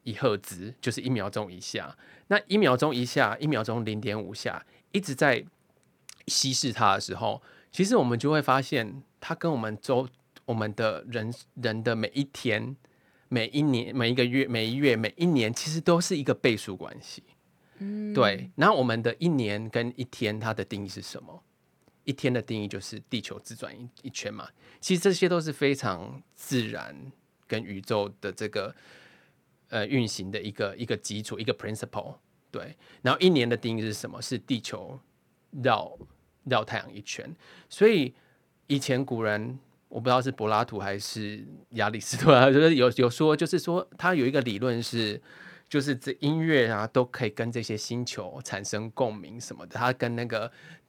一赫兹，就是一秒钟一下。那一秒钟一下，一秒钟零点五下，一直在稀释它的时候，其实我们就会发现，它跟我们周我们的人人的每一天。每一年、每一个月、每一月、每一年，其实都是一个倍数关系、嗯，对。然后我们的一年跟一天，它的定义是什么？一天的定义就是地球自转一一圈嘛。其实这些都是非常自然跟宇宙的这个呃运行的一个一个基础，一个 principle。对。然后一年的定义是什么？是地球绕绕太阳一圈。所以以前古人。我不知道是柏拉图还是亚里士多德，就是有有说，就是说他有一个理论是，就是这音乐啊都可以跟这些星球产生共鸣什么的。他跟那个